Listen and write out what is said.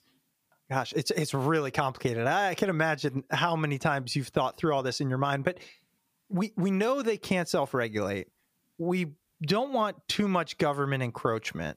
gosh, it's it's really complicated. I can imagine how many times you've thought through all this in your mind, but we we know they can't self-regulate. We don't want too much government encroachment.